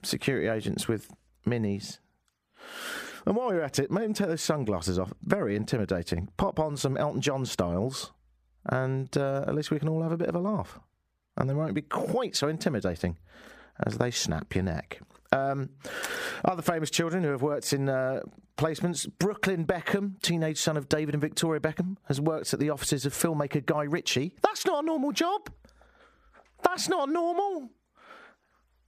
security agents with minis? And while you're at it, make them take those sunglasses off. Very intimidating. Pop on some Elton John styles, and uh, at least we can all have a bit of a laugh. And they won't be quite so intimidating as they snap your neck. Um, other famous children who have worked in uh, placements Brooklyn Beckham, teenage son of David and Victoria Beckham, has worked at the offices of filmmaker Guy Ritchie. That's not a normal job! That's not normal!